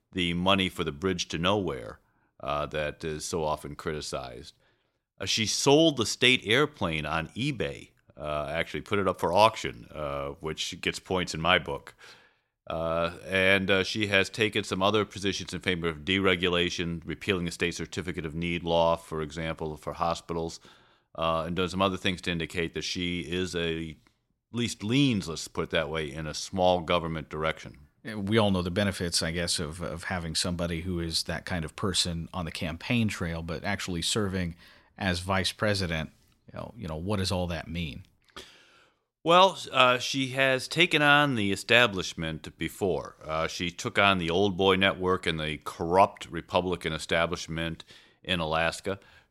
the money for the Bridge to Nowhere. Uh, that is so often criticized. Uh, she sold the state airplane on eBay, uh, actually put it up for auction, uh, which gets points in my book. Uh, and uh, she has taken some other positions in favor of deregulation, repealing the state certificate of need law, for example, for hospitals, uh, and does some other things to indicate that she is a at least leans, let's put it that way, in a small government direction. We all know the benefits, I guess, of, of having somebody who is that kind of person on the campaign trail, but actually serving as vice president, you know, you know what does all that mean? Well, uh, she has taken on the establishment before. Uh, she took on the old boy network and the corrupt Republican establishment in Alaska.